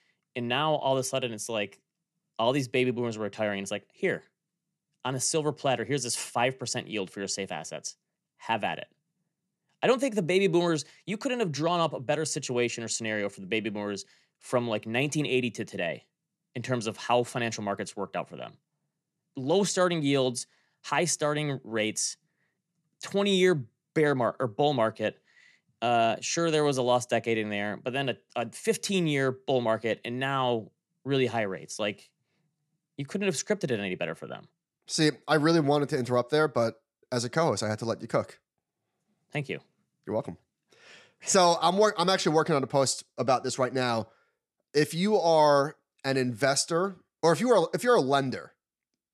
And now, all of a sudden, it's like all these baby boomers are retiring. It's like, here, on a silver platter, here's this 5% yield for your safe assets. Have at it. I don't think the baby boomers, you couldn't have drawn up a better situation or scenario for the baby boomers from like 1980 to today. In terms of how financial markets worked out for them. Low starting yields, high starting rates, 20-year bear market or bull market. Uh, sure there was a lost decade in there, but then a 15-year bull market and now really high rates. Like you couldn't have scripted it any better for them. See, I really wanted to interrupt there, but as a co-host, I had to let you cook. Thank you. You're welcome. so I'm wor- I'm actually working on a post about this right now. If you are an investor or if you are if you are a lender